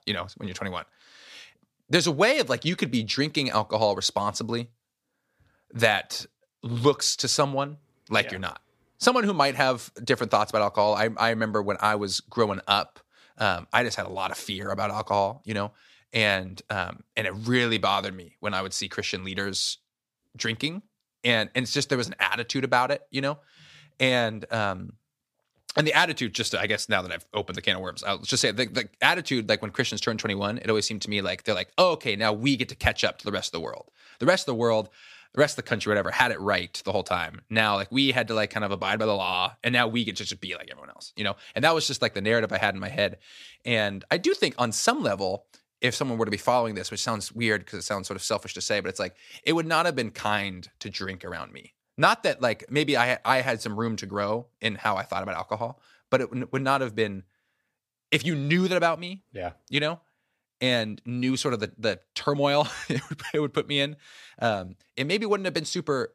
you know, when you're 21. There's a way of like you could be drinking alcohol responsibly that looks to someone like yeah. you're not someone who might have different thoughts about alcohol i, I remember when i was growing up um, i just had a lot of fear about alcohol you know and um, and it really bothered me when i would see christian leaders drinking and, and it's just there was an attitude about it you know and um, and the attitude just to, i guess now that i've opened the can of worms i'll just say the, the attitude like when christians turn 21 it always seemed to me like they're like oh, okay now we get to catch up to the rest of the world the rest of the world the rest of the country whatever had it right the whole time now like we had to like kind of abide by the law and now we could just be like everyone else you know and that was just like the narrative i had in my head and i do think on some level if someone were to be following this which sounds weird because it sounds sort of selfish to say but it's like it would not have been kind to drink around me not that like maybe I, I had some room to grow in how i thought about alcohol but it would not have been if you knew that about me yeah you know and knew sort of the, the turmoil it would, it would put me in. Um, it maybe wouldn't have been super